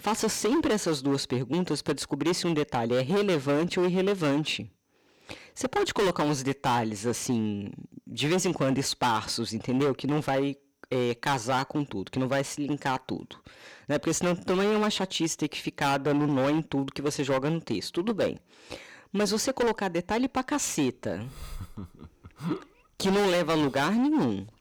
Faça sempre essas duas perguntas para descobrir se um detalhe é relevante ou irrelevante. Você pode colocar uns detalhes, assim, de vez em quando esparsos, entendeu? Que não vai é, casar com tudo, que não vai se linkar a tudo. Né? Porque senão também é uma chatice ter que ficar dando nó em tudo que você joga no texto. Tudo bem. Mas você colocar detalhe pra caceta. que não leva a lugar nenhum,